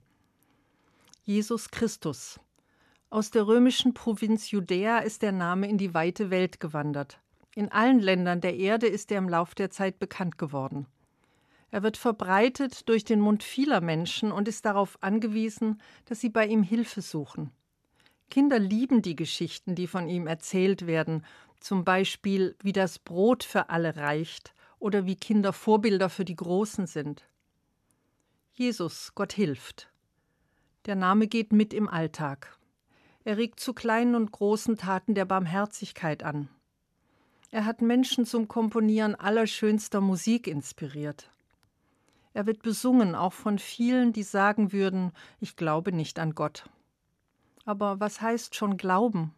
Jesus Christus. Aus der römischen Provinz Judäa ist der Name in die weite Welt gewandert. In allen Ländern der Erde ist er im Lauf der Zeit bekannt geworden. Er wird verbreitet durch den Mund vieler Menschen und ist darauf angewiesen, dass sie bei ihm Hilfe suchen. Kinder lieben die Geschichten, die von ihm erzählt werden, zum Beispiel wie das Brot für alle reicht oder wie Kinder Vorbilder für die Großen sind. Jesus, Gott hilft. Der Name geht mit im Alltag. Er regt zu kleinen und großen Taten der Barmherzigkeit an. Er hat Menschen zum Komponieren allerschönster Musik inspiriert. Er wird besungen auch von vielen, die sagen würden, ich glaube nicht an Gott. Aber was heißt schon glauben?